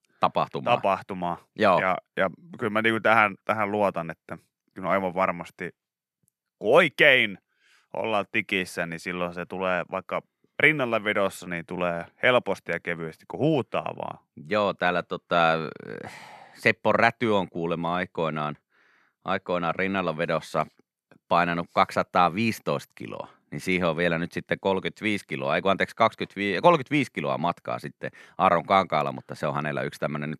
tapahtumaa. tapahtumaa. Ja, ja, kyllä mä niin tähän, tähän, luotan, että kyllä aivan varmasti kun oikein ollaan tikissä, niin silloin se tulee vaikka rinnalla vedossa, niin tulee helposti ja kevyesti, kun huutaa vaan. Joo, täällä tota, Seppo Räty on kuulema aikoinaan, aikoinaan rinnalla vedossa painanut 215 kiloa niin siihen on vielä nyt sitten 35 kiloa, ei kun, anteeksi, 25, 35 kiloa matkaa sitten Aron Kankaalla, mutta se on hänellä yksi tämmöinen